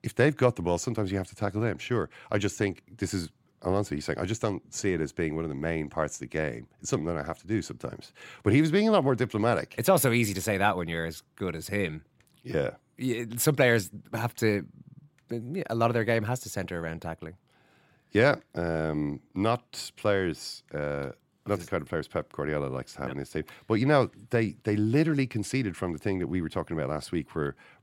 if they've got the ball, sometimes you have to tackle them. sure, i just think this is, i'll answer you saying, i just don't see it as being one of the main parts of the game. it's something that i have to do sometimes. but he was being a lot more diplomatic. it's also easy to say that when you're as good as him. yeah. some players have to. a lot of their game has to center around tackling. yeah. Um, not players. Uh, not the kind of players Pep Guardiola likes to have yep. in his team. But you know, they, they literally conceded from the thing that we were talking about last week, where